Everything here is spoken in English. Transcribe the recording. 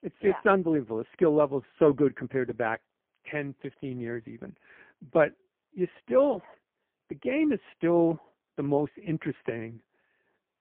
It's, yeah. it's unbelievable. The skill level is so good compared to back 10, 15 years even. But you still, the game is still the most interesting.